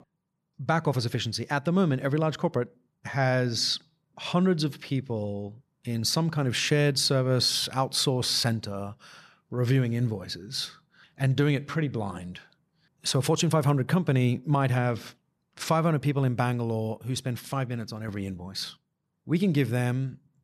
Back office efficiency. At the moment, every large corporate has hundreds of people in some kind of shared service outsource center reviewing invoices and doing it pretty blind. So a Fortune 500 company might have 500 people in Bangalore who spend five minutes on every invoice. We can give them